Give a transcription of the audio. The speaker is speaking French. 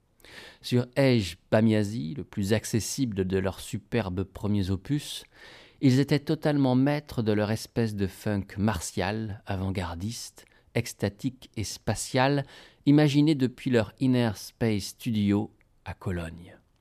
Sur Eige Pamiasi, le plus accessible de leurs superbes premiers opus, ils étaient totalement maîtres de leur espèce de funk martial, avant-gardiste, extatique et spatial, imaginé depuis leur Inner Space Studio à Cologne.